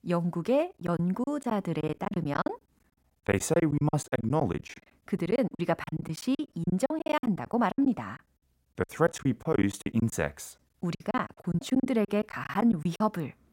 연구자들에 따르면. They say we must 그들은 우리가 반드시 인정해야 한다고 말합니다. The we pose to insects, 우리가 곤충들에게 가한 위협을.